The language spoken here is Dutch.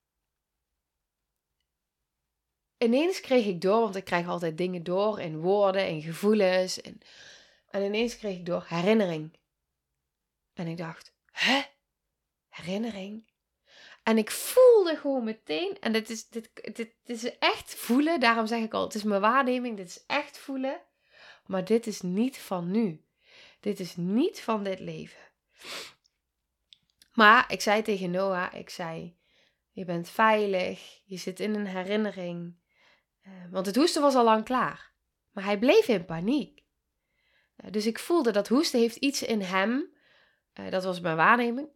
ineens kreeg ik door, want ik krijg altijd dingen door in woorden, in gevoelens. In... En ineens kreeg ik door herinnering. En ik dacht, hè? herinnering. En ik voelde gewoon meteen, en dit is, dit, dit, dit is echt voelen, daarom zeg ik al: het is mijn waarneming, dit is echt voelen. Maar dit is niet van nu. Dit is niet van dit leven. Maar ik zei tegen Noah: ik zei: je bent veilig, je zit in een herinnering. Want het hoesten was al lang klaar, maar hij bleef in paniek. Dus ik voelde dat hoesten heeft iets in hem, dat was mijn waarneming.